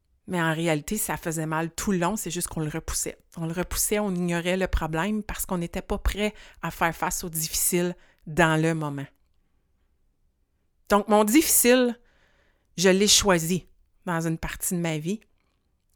Mais en réalité, ça faisait mal tout le long, c'est juste qu'on le repoussait. On le repoussait, on ignorait le problème parce qu'on n'était pas prêt à faire face au difficile dans le moment. Donc, mon difficile, je l'ai choisi dans une partie de ma vie.